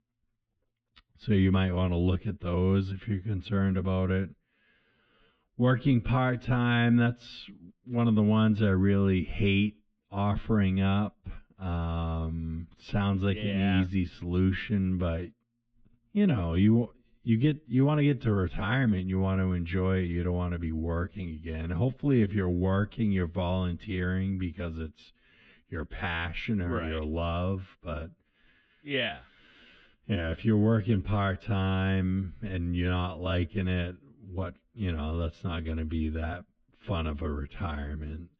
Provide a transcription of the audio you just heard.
So you might want to look at those if you're concerned about it. Working part time. That's one of the ones I really hate offering up um sounds like yeah. an easy solution but you know you you get you want to get to retirement you want to enjoy it you don't want to be working again hopefully if you're working you're volunteering because it's your passion or right. your love but yeah yeah if you're working part time and you're not liking it what you know that's not going to be that fun of a retirement